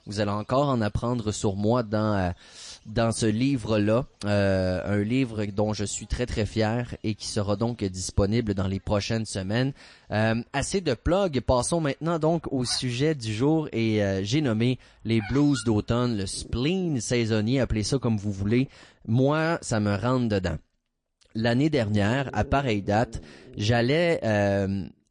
vous allez encore en apprendre sur moi dans euh, dans ce livre-là. Euh, un livre dont je suis très très fier et qui sera donc disponible dans les prochaines semaines. Euh, assez de plug. Passons maintenant donc au sujet du jour et euh, j'ai nommé les Blues d'automne, le spleen saisonnier, appelez ça comme vous voulez. Moi, ça me rentre dedans. L'année dernière, à pareille date, j'allais,